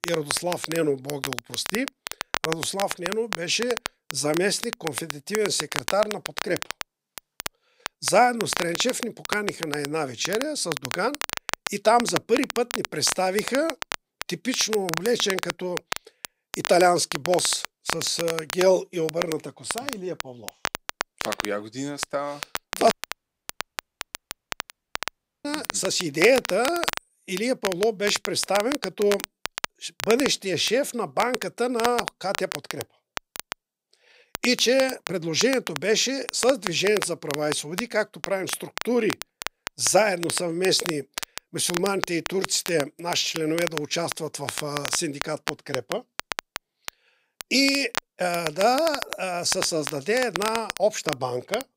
и Радослав Нено Бог да го прости. Радослав Нено беше заместник конфедитивен секретар на подкрепа. Заедно с Тренчев ни поканиха на една вечеря с Доган и там за първи път ни представиха типично облечен като италиански бос с гел и обърната коса, Илия Павлов. Това коя година става? Това да, година. Uh-huh. С идеята Илия Павлов беше представен като бъдещия шеф на банката на Катя Подкрепа. И че предложението беше с движението за права и свободи, както правим структури заедно съвместни мусулманите и турците, наши членове да участват в синдикат Подкрепа. И да се създаде една обща банка